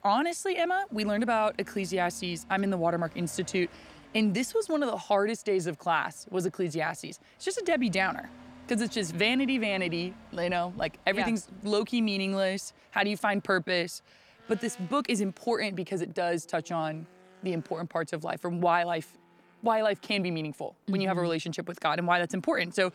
honestly emma we learned about ecclesiastes i'm in the watermark institute and this was one of the hardest days of class was ecclesiastes it's just a debbie downer 'Cause it's just vanity vanity, you know, like everything's yeah. low-key meaningless. How do you find purpose? But this book is important because it does touch on the important parts of life and why life why life can be meaningful mm-hmm. when you have a relationship with God and why that's important. So